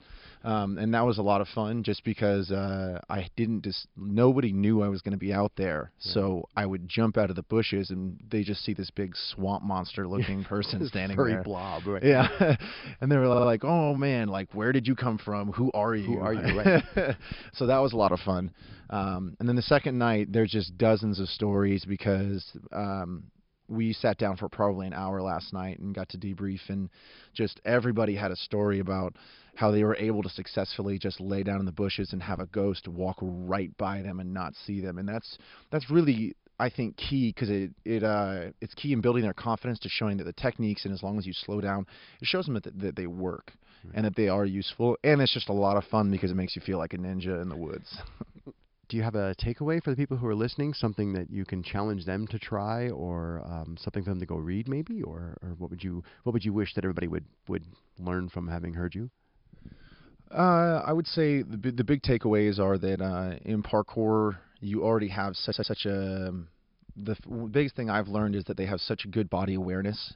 Um, and that was a lot of fun, just because uh, I didn't. Just dis- nobody knew I was going to be out there. Yeah. So I would jump out of the bushes, and they just see this big swamp monster looking. Person standing furry there, furry blob. Right? Yeah, and they were like, "Oh man, like, where did you come from? Who are you? Who are you?" so that was a lot of fun. Um, and then the second night, there's just dozens of stories because um, we sat down for probably an hour last night and got to debrief, and just everybody had a story about how they were able to successfully just lay down in the bushes and have a ghost walk right by them and not see them. And that's that's really i think key, because it, it, uh, it's key in building their confidence to showing that the techniques, and as long as you slow down, it shows them that, the, that they work mm-hmm. and that they are useful. and it's just a lot of fun because it makes you feel like a ninja in the woods. do you have a takeaway for the people who are listening, something that you can challenge them to try or um, something for them to go read maybe or, or what would you what would you wish that everybody would, would learn from having heard you? Uh, i would say the, the big takeaways are that uh, in parkour, you already have such a the biggest thing I've learned is that they have such a good body awareness,